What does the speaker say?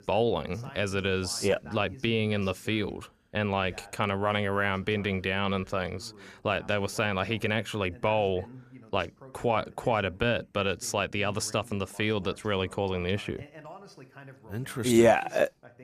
bowling as it is yep. like being in the field and like kind of running around, bending down, and things. Like they were saying, like he can actually bowl like quite quite a bit, but it's like the other stuff in the field that's really causing the issue. Interesting. Yeah, uh,